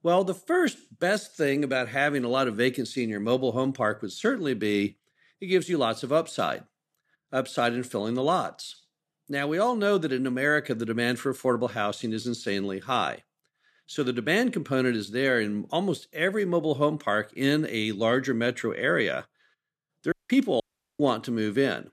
Well, the first best thing about having a lot of vacancy in your mobile home park would certainly be it gives you lots of upside. Upside in filling the lots. Now we all know that in America the demand for affordable housing is insanely high. So the demand component is there in almost every mobile home park in a larger metro area. There's people want to move in.